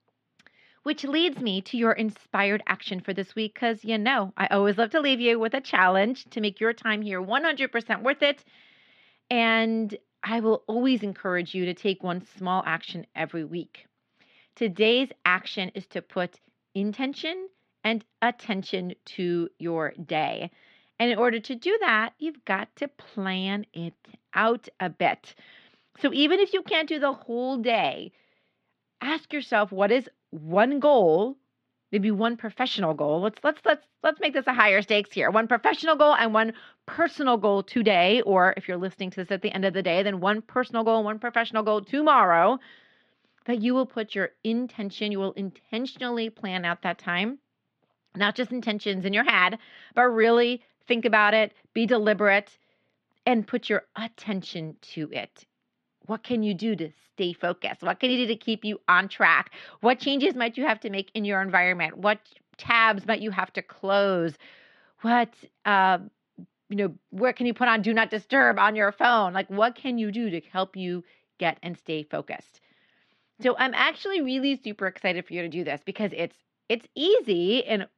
Which leads me to your inspired action for this week, because you know, I always love to leave you with a challenge to make your time here 100% worth it. And I will always encourage you to take one small action every week. Today's action is to put intention, and attention to your day, and in order to do that, you've got to plan it out a bit. So even if you can't do the whole day, ask yourself what is one goal? Maybe one professional goal. Let's let's let's let's make this a higher stakes here. One professional goal and one personal goal today. Or if you're listening to this at the end of the day, then one personal goal and one professional goal tomorrow that you will put your intention. You will intentionally plan out that time. Not just intentions in your head, but really think about it, be deliberate, and put your attention to it. What can you do to stay focused? What can you do to keep you on track? What changes might you have to make in your environment? What tabs might you have to close? What, uh, you know, where can you put on do not disturb on your phone? Like, what can you do to help you get and stay focused? So, I'm actually really super excited for you to do this because it's it's easy in